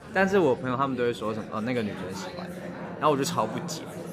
。但是我朋友他们都会说什么、哦、那个女生喜欢你，然后我就超不解